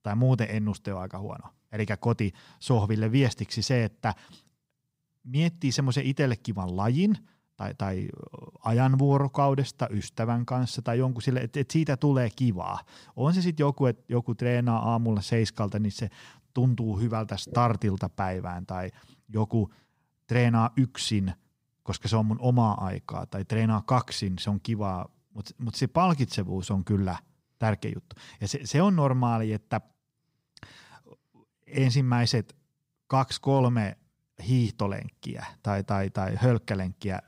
tai muuten ennuste on aika huono. Eli koti sohville viestiksi se, että miettii semmoisen itselle kivan lajin, tai, tai ajanvuorokaudesta ystävän kanssa tai jonkun sille, että siitä tulee kivaa. On se sitten joku, että joku treenaa aamulla seiskalta, niin se tuntuu hyvältä startilta päivään, tai joku treenaa yksin, koska se on mun omaa aikaa, tai treenaa kaksin, se on kivaa, mutta mut se palkitsevuus on kyllä tärkeä juttu. Ja Se, se on normaali, että ensimmäiset kaksi, kolme, hiihtolenkkiä tai, tai, tai hölkkälenkkiä